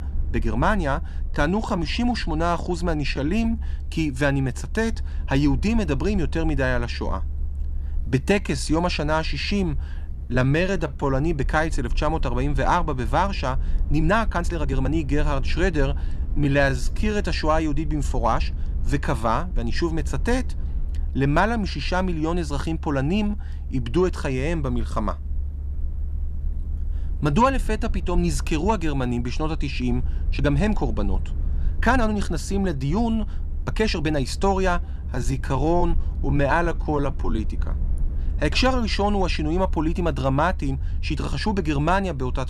בגרמניה, טענו 58% מהנשאלים כי, ואני מצטט, היהודים מדברים יותר מדי על השואה. בטקס יום השנה ה-60 למרד הפולני בקיץ 1944 בוורשה, נמנע הקנצלר הגרמני גרהרד שרדר מלהזכיר את השואה היהודית במפורש, וקבע, ואני שוב מצטט, למעלה משישה מיליון אזרחים פולנים איבדו את חייהם במלחמה. מדוע לפתע פתאום נזכרו הגרמנים בשנות ה-90 שגם הם קורבנות? כאן אנו נכנסים לדיון בקשר בין ההיסטוריה, הזיכרון, ומעל הכל, הפוליטיקה. ההקשר הראשון הוא השינויים הפוליטיים הדרמטיים שהתרחשו בגרמניה באותה